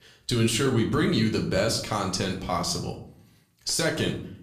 to ensure we bring you the best content possible. Second,